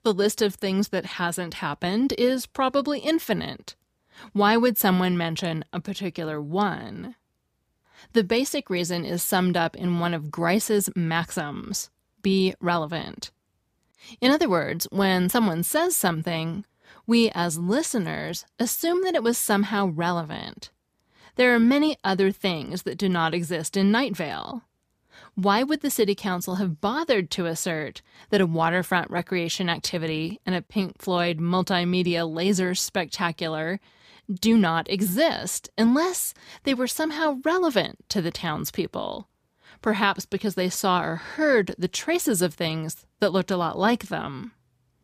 the list of things that hasn't happened is probably infinite. Why would someone mention a particular one? The basic reason is summed up in one of Grice's maxims be relevant. In other words, when someone says something, we as listeners assume that it was somehow relevant. There are many other things that do not exist in Nightvale. Why would the city council have bothered to assert that a waterfront recreation activity and a Pink Floyd multimedia laser spectacular? Do not exist unless they were somehow relevant to the townspeople, perhaps because they saw or heard the traces of things that looked a lot like them.